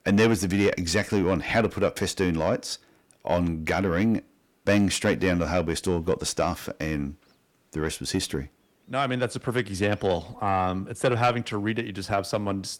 and there was the video exactly on how to put up festoon lights on guttering. Bang, straight down to the hardware store, got the stuff, and the rest was history. No, I mean that's a perfect example. Um, instead of having to read it, you just have someone